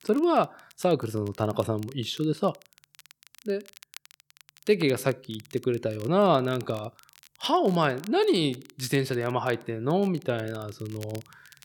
それは、サークルさんの田中さんも一緒でさ。で、てけがさっき言ってくれたような、なんか、は、お前、何自転車で山入ってんのみたいな、その